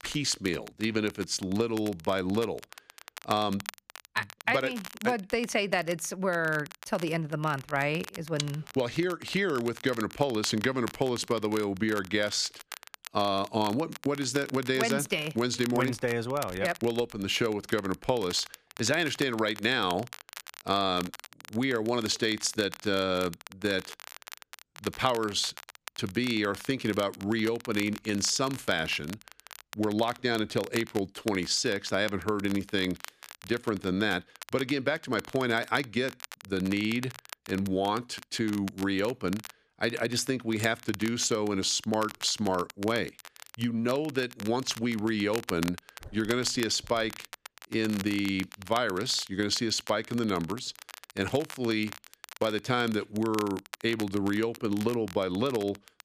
piecemeal even if it's little by little um, I, I but mean, I, well, I, they say that it's we're till the end of the month right is when well here here with governor polis and governor polis by the way will be our guest uh, on what what is that? What day is Wednesday. that? Wednesday. Wednesday morning. Wednesday as well. Yeah. Yep. We'll open the show with Governor Polis. As I understand right now, um, we are one of the states that uh, that the powers to be are thinking about reopening in some fashion. We're locked down until April 26. I haven't heard anything different than that. But again, back to my point, I, I get the need and want to reopen. I just think we have to do so in a smart, smart way. You know that once we reopen, you're going to see a spike in the virus. You're going to see a spike in the numbers, and hopefully, by the time that we're able to reopen little by little,